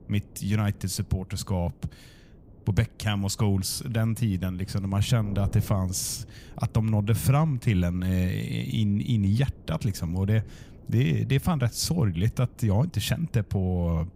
mitt United-supporterskap på Beckham och Scholes, den tiden liksom, när man kände att det fanns att de nådde fram till en in, in i hjärtat. Liksom. Och det, det, det är fan rätt sorgligt att jag inte känt det på,